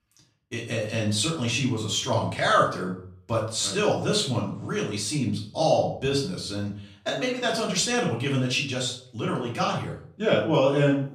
it, and certainly she was a strong character but still, right. this one really seems all business, and, and maybe that's understandable given that she just literally got here. Yeah, well, and